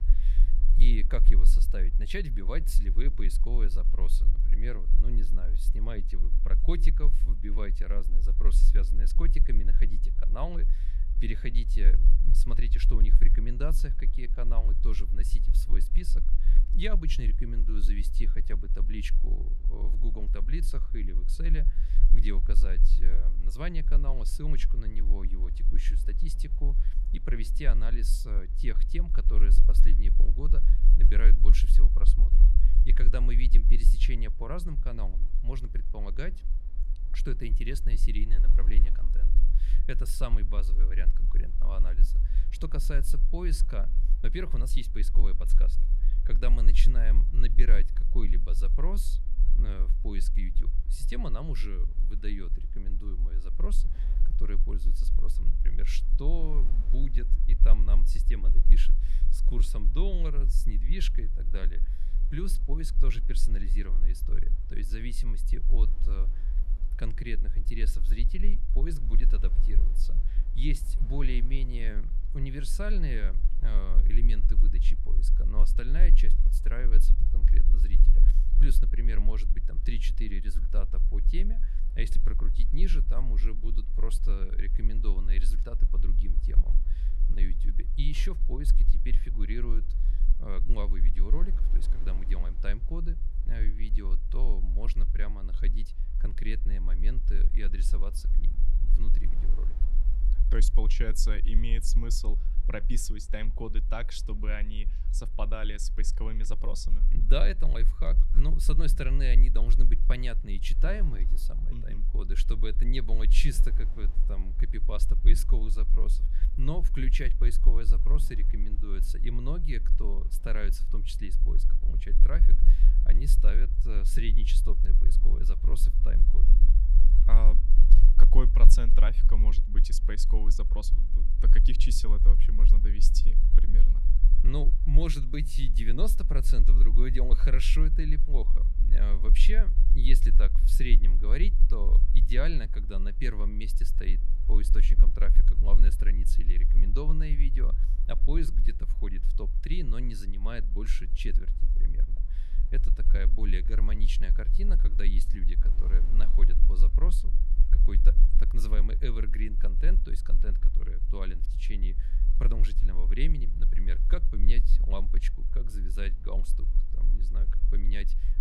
И как его составить? Начать вбивать целевые поисковые запросы. Например, вот, ну не знаю, снимаете вы про котиков, вбиваете разные запросы, связанные с котиками, находите каналы, Переходите, смотрите, что у них в рекомендациях, какие каналы, тоже вносите в свой список. Я обычно рекомендую завести хотя бы табличку в Google таблицах или в Excel, где указать название канала, ссылочку на него, его текущую статистику и провести анализ тех тем, которые за последние полгода набирают больше всего просмотров. И когда мы видим пересечения по разным каналам, можно предполагать что это интересное серийное направление контента. Это самый базовый вариант конкурентного анализа. Что касается поиска, во-первых, у нас есть поисковые подсказки. Когда мы начинаем набирать какой-либо запрос в поиске YouTube, система нам уже выдает рекомендуемые запросы, которые пользуются спросом, например, что будет, и там нам система допишет с курсом доллара, с недвижкой и так далее. Плюс поиск тоже персонализированная история. То есть в зависимости от конкретных интересов зрителей, поиск будет адаптироваться. Есть более-менее универсальные э, элементы выдачи поиска, но остальная часть подстраивается под конкретно зрителя. Плюс, например, может быть там 3-4 результата по теме, а если прокрутить ниже, там уже будут просто рекомендованные результаты по другим темам на YouTube. И еще в поиске теперь фигурируют э, главы видеороликов, то есть когда мы делаем тайм-коды видео то можно прямо находить конкретные моменты и адресоваться к ним внутри видеоролика то есть, получается, имеет смысл прописывать тайм-коды так, чтобы они совпадали с поисковыми запросами? Да, это лайфхак. Ну, с одной стороны, они должны быть понятны и читаемые эти самые mm-hmm. тайм-коды, чтобы это не было чисто какой-то там копипаста поисковых запросов. Но включать поисковые запросы рекомендуется. И многие, кто стараются, в том числе из поиска получать трафик, они ставят среднечастотные поисковые запросы в тайм-коды. А... Какой процент трафика может быть из поисковых запросов? До каких чисел это вообще можно довести примерно? Ну, может быть и 90%, другое дело, хорошо это или плохо. Вообще, если так в среднем говорить, то идеально, когда на первом месте стоит по источникам трафика главная страница или рекомендованное видео, а поиск где-то входит в топ-3, но не занимает больше четверти примерно. Это такая более гармоничная картина, когда есть люди, которые находят по запросу, Какой-то так называемый evergreen контент, то есть контент, который актуален в течение продолжительного времени. Например, как поменять лампочку, как завязать гамстук, как поменять